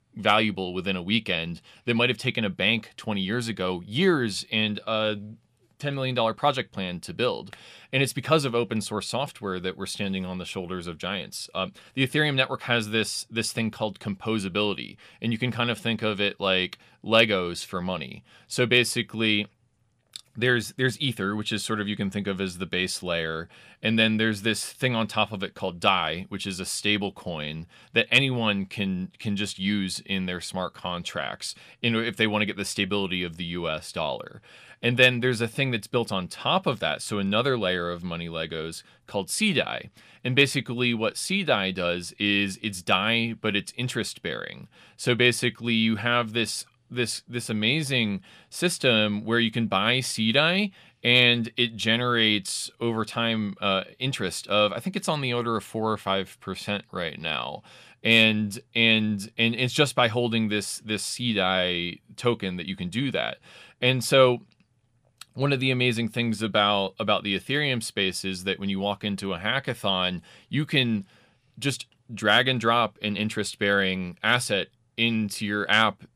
valuable within a weekend that might have taken a bank 20 years ago years and a $10 million project plan to build and it's because of open source software that we're standing on the shoulders of giants um, the ethereum network has this this thing called composability and you can kind of think of it like legos for money so basically there's there's ether which is sort of you can think of as the base layer and then there's this thing on top of it called dai which is a stable coin that anyone can can just use in their smart contracts in if they want to get the stability of the US dollar and then there's a thing that's built on top of that so another layer of money legos called C die. and basically what C die does is it's dai but it's interest bearing so basically you have this this, this amazing system where you can buy CDI and it generates over time, uh, interest of, I think it's on the order of four or 5% right now. And, and, and it's just by holding this, this CDI token that you can do that. And so one of the amazing things about, about the Ethereum space is that when you walk into a hackathon, you can just drag and drop an interest bearing asset into your app